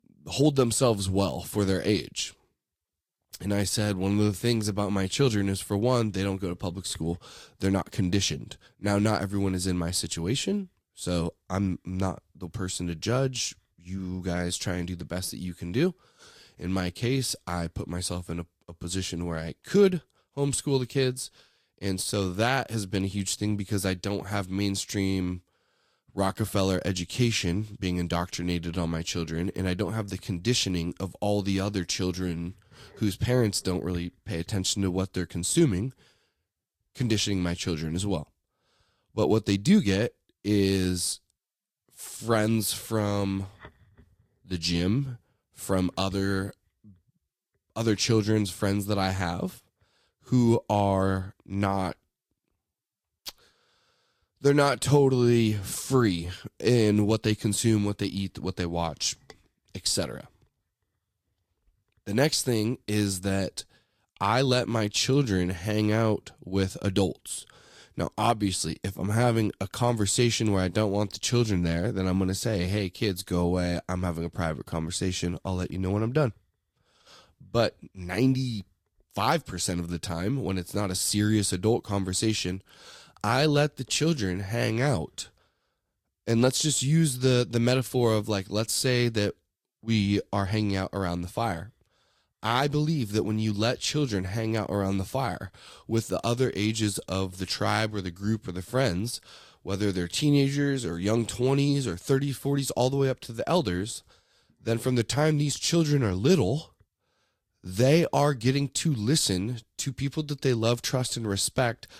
hold themselves well for their age. And I said, one of the things about my children is for one, they don't go to public school. They're not conditioned. Now, not everyone is in my situation. So I'm not the person to judge. You guys try and do the best that you can do. In my case, I put myself in a, a position where I could homeschool the kids. And so that has been a huge thing because I don't have mainstream. Rockefeller education being indoctrinated on my children and I don't have the conditioning of all the other children whose parents don't really pay attention to what they're consuming conditioning my children as well but what they do get is friends from the gym from other other children's friends that I have who are not they're not totally free in what they consume, what they eat, what they watch, etc. The next thing is that I let my children hang out with adults. Now, obviously, if I'm having a conversation where I don't want the children there, then I'm going to say, "Hey, kids, go away. I'm having a private conversation. I'll let you know when I'm done." But 95% of the time when it's not a serious adult conversation, I let the children hang out. And let's just use the the metaphor of like let's say that we are hanging out around the fire. I believe that when you let children hang out around the fire with the other ages of the tribe or the group or the friends, whether they're teenagers or young 20s or 30s 40s all the way up to the elders, then from the time these children are little, they are getting to listen to people that they love, trust, and respect,